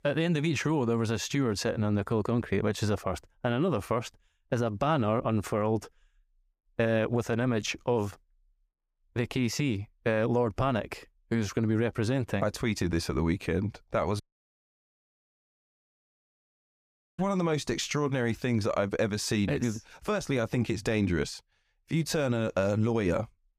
at the end of each row there was a steward sitting on the cold concrete which is a first and another first is a banner unfurled uh, with an image of the KC uh, Lord Panic, who's going to be representing. I tweeted this at the weekend. That was one of the most extraordinary things that I've ever seen. It was, firstly, I think it's dangerous. If you turn a, a lawyer